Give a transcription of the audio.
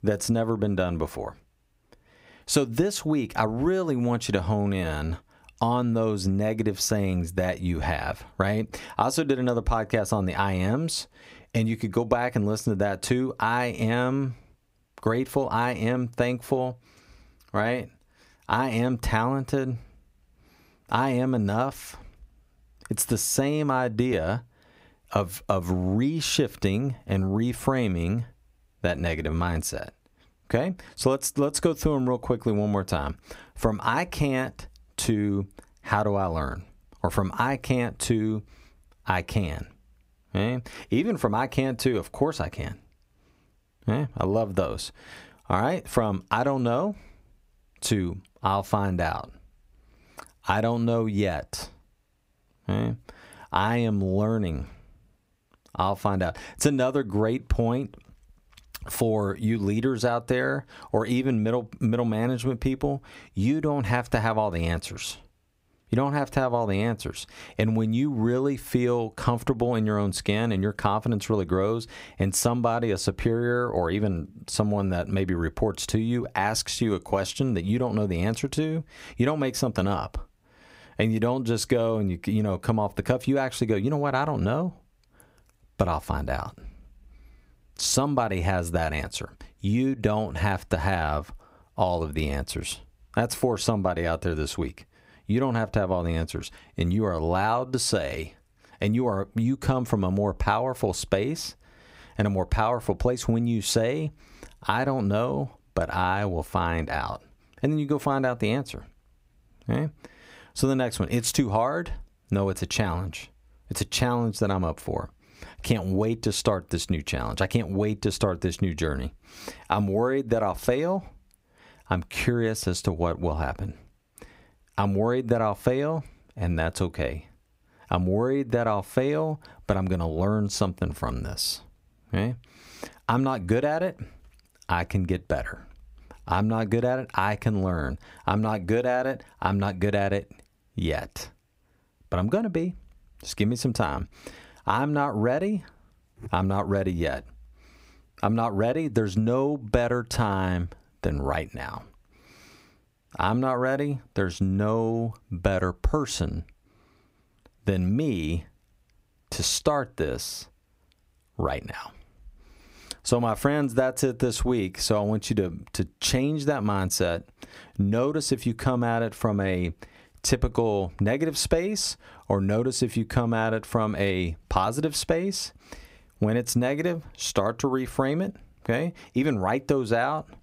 that's never been done before. So this week, I really want you to hone in on those negative sayings that you have, right? I also did another podcast on the I am's, and you could go back and listen to that too. I am grateful, I am thankful, right? I am talented. I am enough. It's the same idea of of reshifting and reframing that negative mindset. Okay? So let's let's go through them real quickly one more time. From I can't to how do I learn? Or from I can't to I can. Mm. Even from I can't to, of course I can. Mm. I love those. All right. From I don't know to I'll find out. I don't know yet. Mm. I am learning. I'll find out. It's another great point for you leaders out there or even middle middle management people you don't have to have all the answers you don't have to have all the answers and when you really feel comfortable in your own skin and your confidence really grows and somebody a superior or even someone that maybe reports to you asks you a question that you don't know the answer to you don't make something up and you don't just go and you you know come off the cuff you actually go you know what i don't know but i'll find out Somebody has that answer. You don't have to have all of the answers. That's for somebody out there this week. You don't have to have all the answers and you are allowed to say and you are you come from a more powerful space and a more powerful place when you say I don't know, but I will find out. And then you go find out the answer. Okay? So the next one, it's too hard? No, it's a challenge. It's a challenge that I'm up for can't wait to start this new challenge i can't wait to start this new journey i'm worried that i'll fail i'm curious as to what will happen i'm worried that i'll fail and that's okay i'm worried that i'll fail but i'm going to learn something from this okay i'm not good at it i can get better i'm not good at it i can learn i'm not good at it i'm not good at it yet but i'm going to be just give me some time I'm not ready. I'm not ready yet. I'm not ready. There's no better time than right now. I'm not ready. There's no better person than me to start this right now. So, my friends, that's it this week. So, I want you to, to change that mindset. Notice if you come at it from a typical negative space. Or notice if you come at it from a positive space. When it's negative, start to reframe it. Okay? Even write those out.